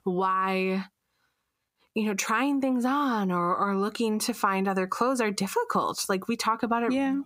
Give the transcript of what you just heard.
why, you know, trying things on or, or looking to find other clothes are difficult. Like we talk about it yeah.